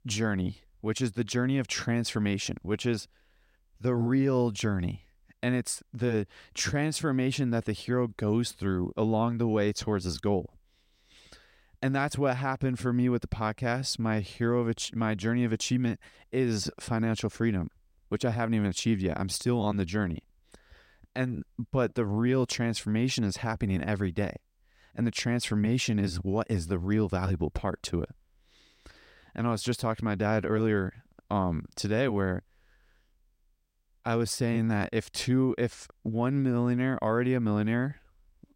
journey, which is the journey of transformation, which is the real journey and it's the transformation that the hero goes through along the way towards his goal. And that's what happened for me with the podcast. My hero, of, my journey of achievement is financial freedom, which I haven't even achieved yet, I'm still on the journey and but the real transformation is happening every day and the transformation is what is the real valuable part to it and i was just talking to my dad earlier um today where i was saying that if two if one millionaire already a millionaire